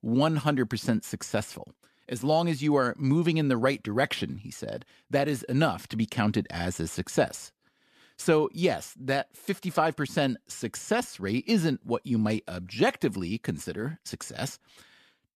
100% successful. As long as you are moving in the right direction, he said, that is enough to be counted as a success. So yes, that 55% success rate isn't what you might objectively consider success.